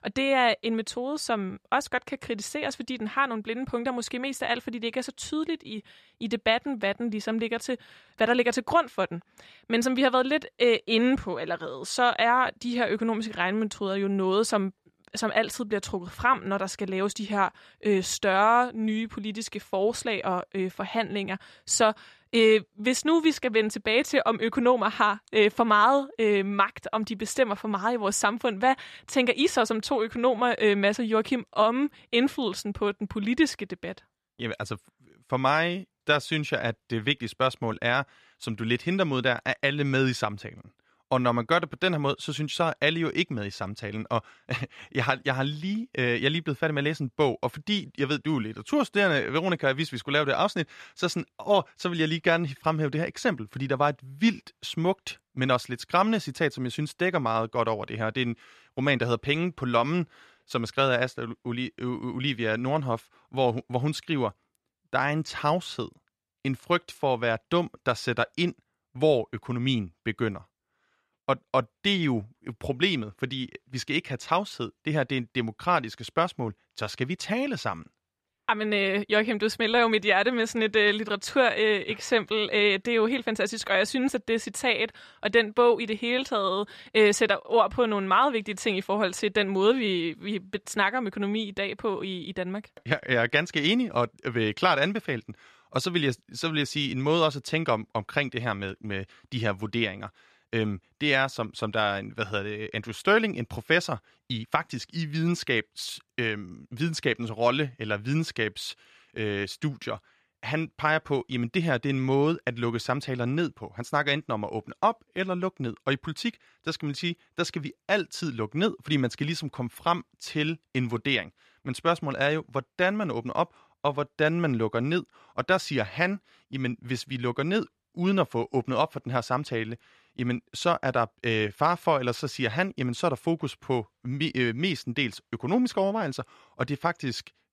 Og det er en metode, som også godt kan kritiseres, fordi den har nogle blinde punkter, måske mest af alt, fordi det ikke er så tydeligt i debatten, hvad den ligesom ligger til, hvad der ligger til grund for den. Men som vi har været lidt øh, inde på allerede, så er de her økonomiske regnmetoder er jo noget, som, som altid bliver trukket frem, når der skal laves de her øh, større nye politiske forslag og øh, forhandlinger. Så øh, hvis nu vi skal vende tilbage til, om økonomer har øh, for meget øh, magt, om de bestemmer for meget i vores samfund, hvad tænker I så som to økonomer, øh, Masser og Joachim, om indflydelsen på den politiske debat? Ja, altså, for mig, der synes jeg, at det vigtige spørgsmål er, som du lidt hinder mod der, er alle med i samtalen? Og når man gør det på den her måde, så synes jeg så, er alle jo ikke med i samtalen. Og jeg har, jeg har lige, jeg er lige blevet færdig med at læse en bog, og fordi, jeg ved, du er litteraturstuderende, Veronica, hvis vi skulle lave det afsnit, så, sådan, åh, så vil jeg lige gerne fremhæve det her eksempel, fordi der var et vildt smukt, men også lidt skræmmende citat, som jeg synes dækker meget godt over det her. Det er en roman, der hedder Penge på lommen, som er skrevet af Astrid Olivia Nordenhof, hvor hvor hun skriver, der er en tavshed, en frygt for at være dum, der sætter ind, hvor økonomien begynder. Og det er jo problemet, fordi vi skal ikke have tavshed. Det her det er et demokratisk spørgsmål. Så skal vi tale sammen? Jamen, Joachim, du smelter jo mit hjerte med sådan et litteratureksempel. Det er jo helt fantastisk, og jeg synes, at det citat og den bog i det hele taget sætter ord på nogle meget vigtige ting i forhold til den måde, vi snakker om økonomi i dag på i Danmark. Jeg er ganske enig og vil klart anbefale den. Og så vil jeg, så vil jeg sige en måde også at tænke om, omkring det her med, med de her vurderinger. Det er som, som der er en, hvad hedder det, Andrew Sterling, en professor i faktisk i videnskabs, øh, videnskabens rolle eller videnskabsstudier. Øh, han peger på, at det her det er en måde at lukke samtaler ned på. Han snakker enten om at åbne op eller lukke ned. Og i politik, der skal man sige, der skal vi altid lukke ned, fordi man skal ligesom komme frem til en vurdering. Men spørgsmålet er jo, hvordan man åbner op og hvordan man lukker ned. Og der siger han, at hvis vi lukker ned. Uden at få åbnet op for den her samtale, jamen, så er der øh, far for, eller så siger han, jamen så er der fokus på me- øh, mest dels økonomiske overvejelser, og det er faktisk,